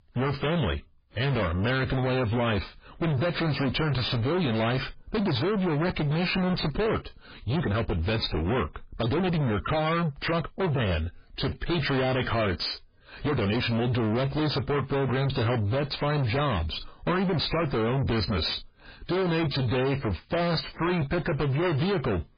your family, and our American way of life. When veterans return to civilian life, they deserve your recognition and support you can help put vets to work by donating your car truck or van to patriotic hearts your donation will directly support programs to help vets find jobs or even start their own business donate today for fast free pickup of your vehicle